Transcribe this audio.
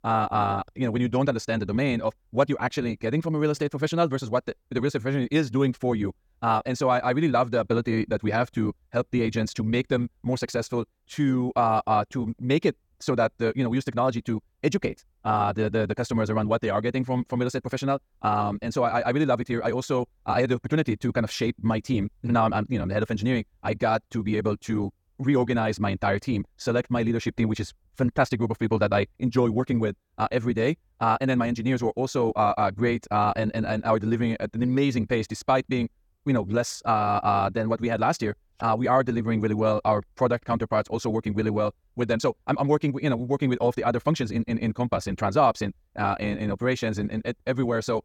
know when you don't understand the domain of what you're actually getting from a real estate professional versus what the, the real estate professional is doing for you. Uh, and so I, I really love the ability that we have to help the agents to make them more successful to uh, uh, to make it, so that uh, you know we use technology to educate uh, the, the the customers around what they are getting from from real estate set professional. Um, and so I, I really love it here. I also uh, I had the opportunity to kind of shape my team. Now I'm, I'm you know I'm the head of engineering. I got to be able to reorganize my entire team, select my leadership team, which is fantastic group of people that I enjoy working with uh, every day. Uh, and then my engineers were also uh, uh, great, uh, and, and and are delivering at an amazing pace, despite being, you know, less uh, uh, than what we had last year. Uh, we are delivering really well. Our product counterparts also working really well with them. So I'm I'm working, with, you know, working with all of the other functions in, in, in Compass, in TransOps, in uh, in in operations, and and everywhere. So